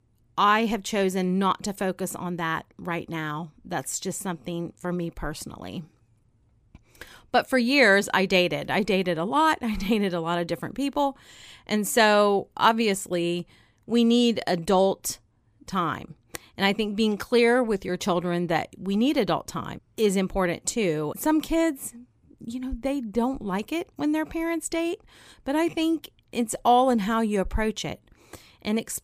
I have chosen not to focus on that right now. That's just something for me personally but for years i dated i dated a lot i dated a lot of different people and so obviously we need adult time and i think being clear with your children that we need adult time is important too some kids you know they don't like it when their parents date but i think it's all in how you approach it and